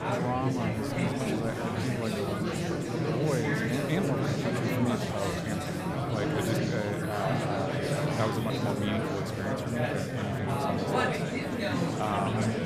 dramas and as much as i, I do like the The boys and and Lovecraft Country for me it's Pose hands down like I just uh, uh, uh, that was a much more meaningful experience for me than anything else on this list. Um,